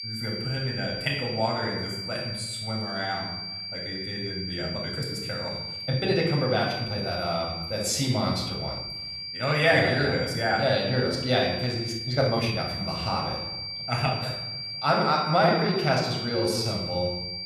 I'm just going to put him in a tank of water and just let him swim around like they did in the uh, Muppet Christmas Carol. And Benedict Cumberbatch can play that, uh, that sea monster one. Oh yeah, yeah Gyarados. Yeah. yeah, yeah, Gyarados. Yeah, because yeah, he's he's got the motion down from the Hobbit. Uh-huh. Yeah. I'm I, my recast is real simple.